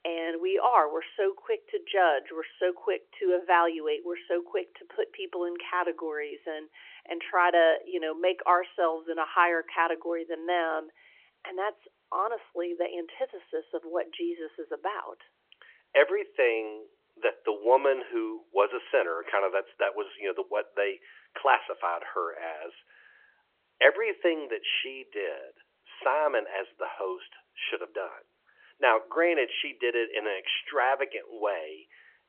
and we are we're so quick to judge we're so quick to evaluate we're so quick to put people in categories and and try to you know make ourselves in a higher category than them and that's honestly the antithesis of what Jesus is about. Everything that the woman who was a sinner, kind of that's, that was you know the, what they classified her as, everything that she did, Simon as the host should have done. Now granted, she did it in an extravagant way